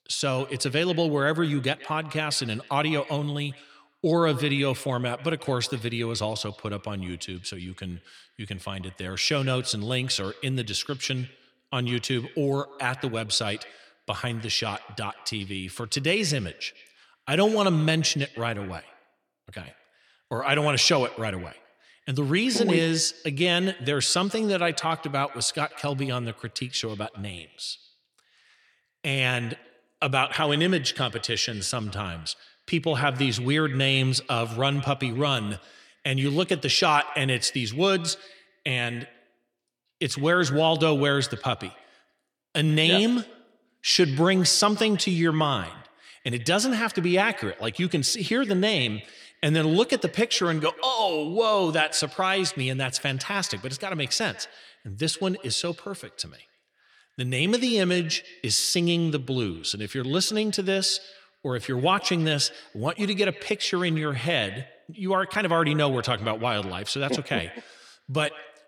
so it's available wherever you get podcasts in an audio only or a video format but of course the video is also put up on YouTube so you can you can find it there show notes and links are in the description on YouTube or at the website behindtheshot.tv for today's image I don't want to mention it right away okay or I don't want to show it right away and the reason Wait. is again there's something that I talked about with Scott Kelby on the Critique show about names and about how in image competitions, sometimes people have these weird names of Run Puppy Run. And you look at the shot and it's these woods and it's where's Waldo, where's the puppy? A name yep. should bring something to your mind and it doesn't have to be accurate. Like you can see, hear the name and then look at the picture and go, oh, whoa, that surprised me. And that's fantastic, but it's got to make sense. And this one is so perfect to me. The name of the image is singing the blues. And if you're listening to this or if you're watching this, I want you to get a picture in your head. You are kind of already know we're talking about wildlife, so that's okay. but